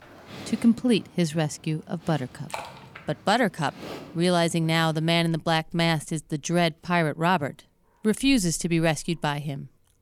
to complete his rescue of Buttercup. But Buttercup, realizing now the man in the black mast is the dread pirate robert refuses to be rescued by him